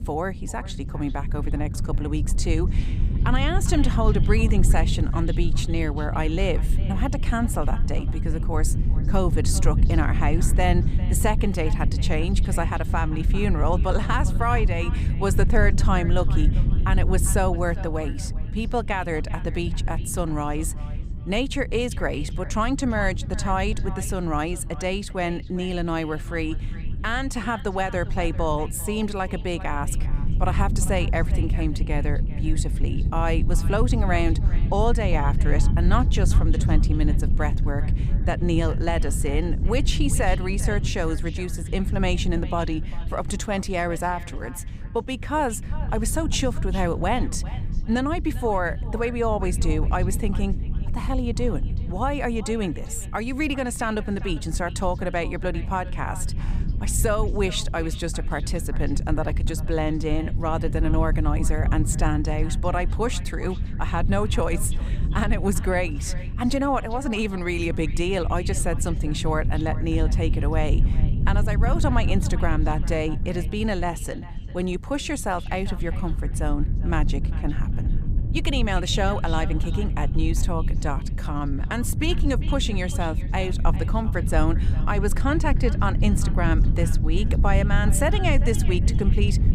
he's actually coming back over the next couple of weeks too. And I asked him to hold a breathing session on the beach near where I live. Now, I had to cancel that date because, of course, COVID struck in our house. Then the second date had to change because I had a family funeral. But last Friday was the third time lucky and it was so worth the wait. People gathered at the beach at sunrise. Nature is great, but trying to merge the tide with the sunrise, a date when Neil and I were free. And to have the weather play ball seemed like a big ask, but I have to say everything came together beautifully. I was floating around all day after it, and not just from the 20 minutes of breath work that Neil led us in, which he said research shows reduces inflammation in the body for up to 20 hours afterwards. But because I was so chuffed with how it went. And the night before, the way we always do, I was thinking, what the hell are you doing? Why are you doing this? Are you really gonna stand up on the beach and start talking about your bloody podcast? I so wished I was just a participant and that I could just blend in rather than an organiser and stand out. But I pushed through. I had no choice and it was great. And you know what? It wasn't even really a big deal. I just said something short and let Neil take it away. And as I wrote on my Instagram that day, it has been a lesson. When you push yourself out of your comfort zone, magic can happen. You can email the show, alive and kicking at newstalk.com. And speaking of pushing yourself out of the comfort zone, I was contacted on Instagram this week by a man setting out this week to complete